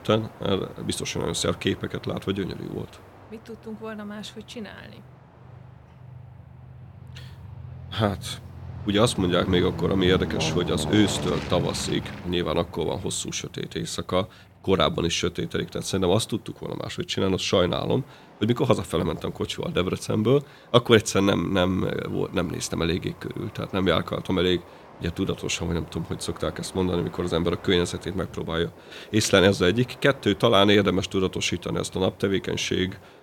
mert biztosan nagyon szép képeket lát, gyönyörű volt. Mit tudtunk volna más, hogy csinálni? Hát, ugye azt mondják még akkor, ami érdekes, hogy az ősztől tavaszig, nyilván akkor van hosszú sötét éjszaka, korábban is sötételik, tehát szerintem azt tudtuk volna máshogy csinálni, azt sajnálom, hogy mikor hazafele mentem kocsival Debrecenből, akkor egyszer nem, nem, nem néztem eléggé körül, tehát nem járkáltam elég, ugye tudatosan, hogy nem tudom, hogy szokták ezt mondani, amikor az ember a környezetét megpróbálja észlelni, ez az egyik. Kettő, talán érdemes tudatosítani ezt a naptevékenység